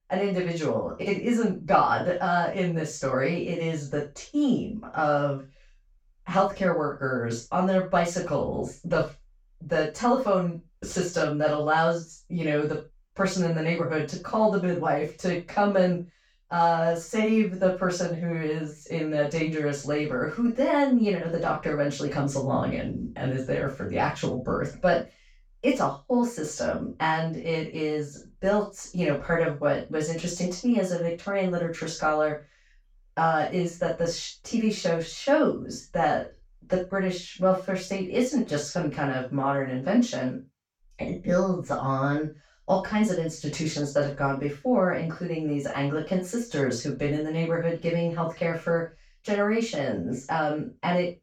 an individual it isn't god uh, in this story it is the team of healthcare workers on their bicycles the the telephone system that allows you know the person in the neighborhood to call the midwife to come and uh, save the person who is in a dangerous labor, who then, you know, the doctor eventually comes along and, and is there for the actual birth. But it's a whole system and it is built, you know, part of what was interesting to me as a Victorian literature scholar uh, is that the sh- TV show shows that the British welfare state isn't just some kind of modern invention. It builds on all kinds of institutions that have gone before, including these Anglican sisters who've been in the neighborhood giving healthcare for generations. Um, and it